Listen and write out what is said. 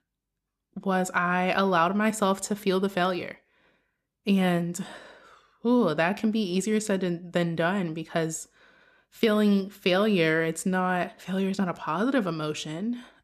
was i allowed myself to feel the failure and ooh that can be easier said than done because feeling failure it's not failure is not a positive emotion